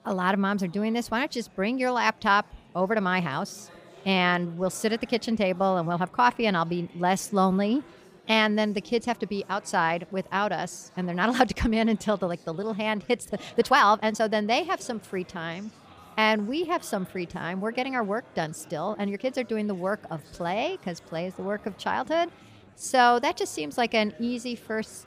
a lot of moms are doing this why don't you just bring your laptop over to my house and we'll sit at the kitchen table and we'll have coffee and i'll be less lonely and then the kids have to be outside without us and they're not allowed to come in until the like the little hand hits the, the 12 and so then they have some free time and we have some free time we're getting our work done still and your kids are doing the work of play cuz play is the work of childhood so that just seems like an easy first